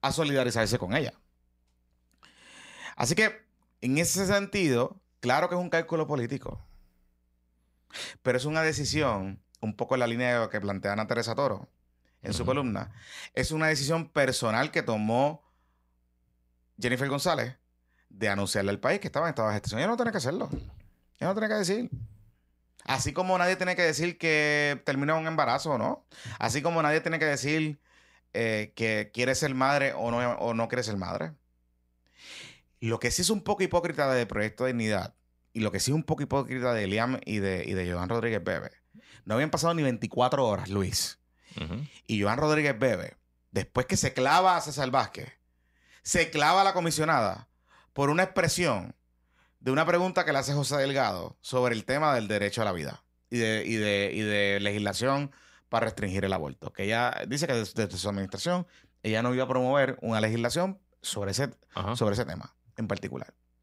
a solidarizarse con ella. Así que, en ese sentido, claro que es un cálculo político, pero es una decisión, un poco en la línea de lo que plantea Ana Teresa Toro en uh-huh. su columna, es una decisión personal que tomó Jennifer González de anunciarle al país que estaba en estado de gestación. Yo no tenía que hacerlo, yo no tenía que decirlo. Así como nadie tiene que decir que termina un embarazo o no. Así como nadie tiene que decir eh, que quiere ser madre o no, o no quiere ser madre. Lo que sí es un poco hipócrita de Proyecto de Dignidad y lo que sí es un poco hipócrita de Eliam y de, y de Joan Rodríguez Bebe. No habían pasado ni 24 horas, Luis. Uh-huh. Y Joan Rodríguez Bebe, después que se clava a César Vázquez, se clava a la comisionada por una expresión. De una pregunta que le hace José Delgado sobre el tema del derecho a la vida y de, y, de, y de legislación para restringir el aborto. Que ella dice que desde su administración ella no iba a promover una legislación sobre ese, sobre ese tema en particular.